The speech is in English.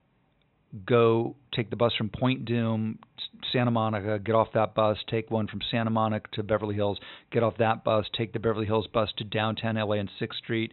go take the bus from point doom to santa monica get off that bus take one from santa monica to beverly hills get off that bus take the beverly hills bus to downtown la and 6th street